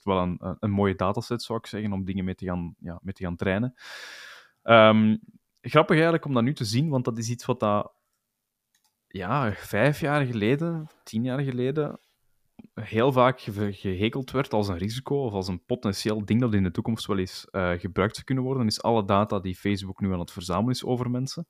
wel een, een, een mooie dataset, zou ik zeggen, om dingen mee te gaan, ja, mee te gaan trainen. Um, grappig eigenlijk om dat nu te zien, want dat is iets wat da, ja, vijf jaar geleden, tien jaar geleden heel vaak ge- gehekeld werd als een risico of als een potentieel ding, dat in de toekomst wel eens uh, gebruikt zou kunnen worden, is alle data die Facebook nu aan het verzamelen is over mensen.